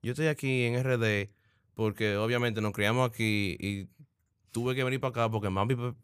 yo estoy aquí en RD porque obviamente nos criamos aquí y tuve que venir para acá porque